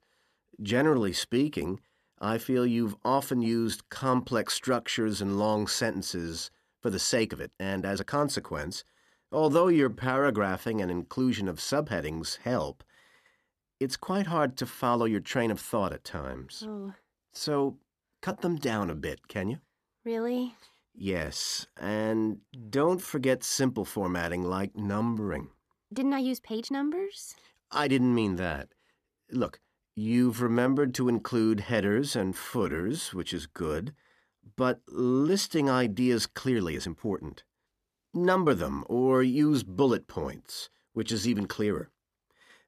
Generally speaking, I feel you've often used complex structures and long sentences for the sake of it, and as a consequence, although your paragraphing and inclusion of subheadings help, it's quite hard to follow your train of thought at times. Oh. So cut them down a bit, can you? Really? Yes, and don't forget simple formatting like numbering. Didn't I use page numbers? I didn't mean that. Look, You've remembered to include headers and footers, which is good, but listing ideas clearly is important. Number them or use bullet points, which is even clearer.